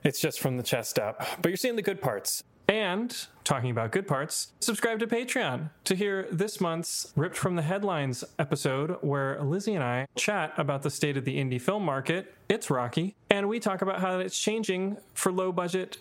it's just from the chest up. But you're seeing the good parts. And talking about good parts, subscribe to Patreon to hear this month's Ripped from the Headlines episode, where Lizzie and I chat about the state of the indie film market. It's rocky. And we talk about how it's changing for low budget